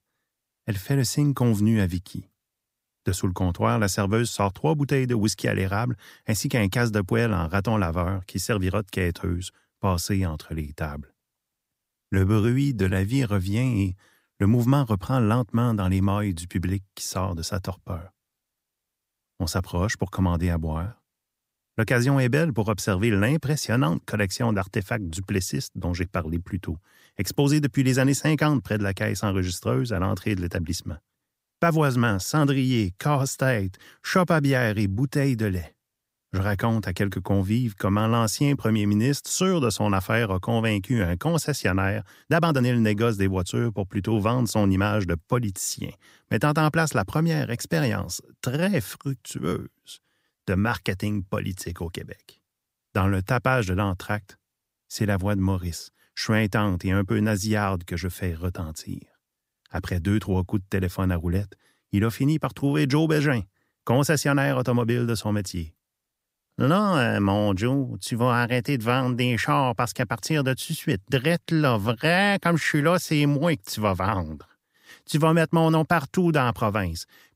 elle fait le signe convenu à Vicky. De sous le comptoir, la serveuse sort trois bouteilles de whisky à l'érable, ainsi qu'un casse de poêle en raton laveur qui servira de quêteuse, passée entre les tables. Le bruit de la vie revient et le mouvement reprend lentement dans les mailles du public qui sort de sa torpeur. On s'approche pour commander à boire. L'occasion est belle pour observer l'impressionnante collection d'artefacts duplessistes dont j'ai parlé plus tôt, exposés depuis les années 50 près de la caisse enregistreuse à l'entrée de l'établissement. Pavoisements, cendriers, casse-têtes, chopes à bière et bouteilles de lait. Je raconte à quelques convives comment l'ancien premier ministre, sûr de son affaire, a convaincu un concessionnaire d'abandonner le négoce des voitures pour plutôt vendre son image de politicien, mettant en place la première expérience très fructueuse. De marketing politique au Québec. Dans le tapage de l'entracte, c'est la voix de Maurice, chuintante et un peu nasillarde, que je fais retentir. Après deux, trois coups de téléphone à roulette, il a fini par trouver Joe Bégin, concessionnaire automobile de son métier. Non, mon Joe, tu vas arrêter de vendre des chars parce qu'à partir de tout de suite, drette le vrai comme je suis là, c'est moi que tu vas vendre. Tu vas mettre mon nom partout dans la province,